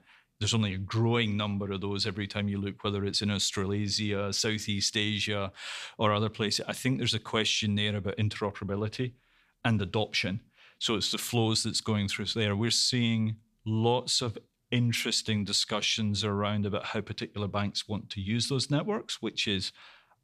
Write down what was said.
there's only a growing number of those every time you look whether it's in australasia southeast asia or other places i think there's a question there about interoperability and adoption so it's the flows that's going through there we're seeing lots of interesting discussions around about how particular banks want to use those networks which is